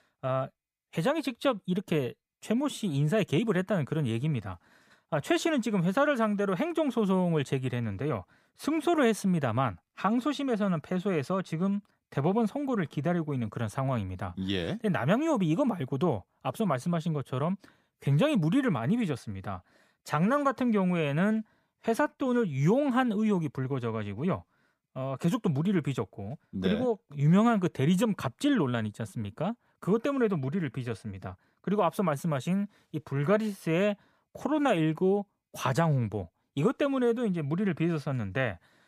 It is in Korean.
아 회장이 직접 이렇게 최모씨 인사에 개입을 했다는 그런 얘기입니다. 아, 최 씨는 지금 회사를 상대로 행정소송을 제기했는데요. 승소를 했습니다만 항소심에서는 패소해서 지금. 대법원 선고를 기다리고 있는 그런 상황입니다. 그런데 예? 남양유업이 이거 말고도 앞서 말씀하신 것처럼 굉장히 무리를 많이 빚었습니다. 장남 같은 경우에는 회삿 돈을 유용한 의혹이 불거져가지고요. 어, 계속도 무리를 빚었고, 네. 그리고 유명한 그 대리점 갑질 논란이 있지 않습니까? 그것 때문에도 무리를 빚었습니다. 그리고 앞서 말씀하신 이 불가리스의 코로나19 과장 홍보 이것 때문에도 이제 무리를 빚었었는데